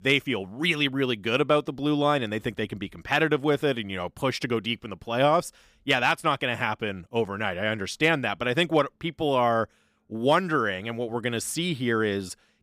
they feel really really good about the blue line and they think they can be competitive with it and you know push to go deep in the playoffs yeah that's not going to happen overnight i understand that but i think what people are wondering and what we're going to see here is